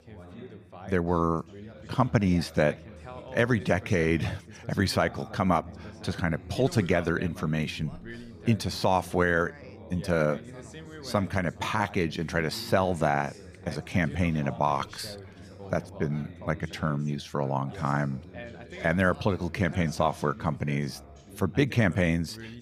there were companies that every decade, every cycle come up to kind of pull together information into software, into some kind of package and try to sell that as a campaign in a box. That's been like a term used for a long time. And there are political campaign software companies. For big campaigns,